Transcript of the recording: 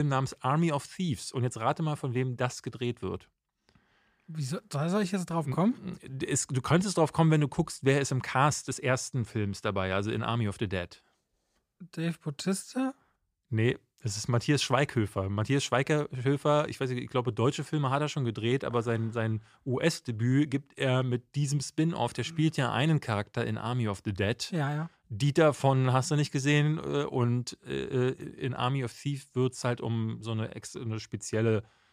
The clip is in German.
namens Army of Thieves. Und jetzt rate mal, von wem das gedreht wird. Da soll ich jetzt drauf kommen? Es, du könntest drauf kommen, wenn du guckst, wer ist im Cast des ersten Films dabei, also in Army of the Dead. Dave Bautista? Nee, das ist Matthias Schweighöfer. Matthias Schweighöfer, ich, weiß, ich glaube, deutsche Filme hat er schon gedreht, aber sein, sein US-Debüt gibt er mit diesem Spin-off. Der spielt ja einen Charakter in Army of the Dead. Ja, ja. Dieter, von hast du nicht gesehen und äh, in Army of Thieves wird es halt um so eine, ex, eine spezielle